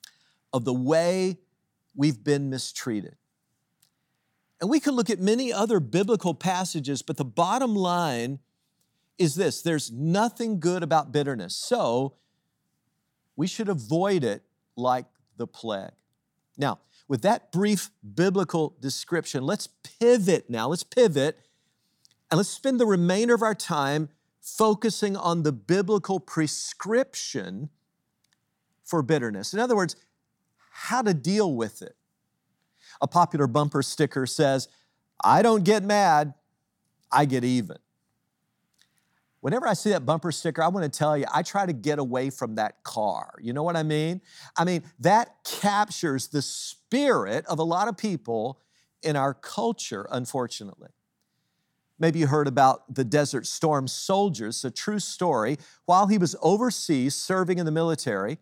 of the way we've been mistreated. And we could look at many other biblical passages, but the bottom line is this there's nothing good about bitterness. So we should avoid it like the plague. Now, with that brief biblical description, let's pivot now. Let's pivot and let's spend the remainder of our time focusing on the biblical prescription for bitterness. In other words, how to deal with it a popular bumper sticker says i don't get mad i get even whenever i see that bumper sticker i want to tell you i try to get away from that car you know what i mean i mean that captures the spirit of a lot of people in our culture unfortunately maybe you heard about the desert storm soldiers a true story while he was overseas serving in the military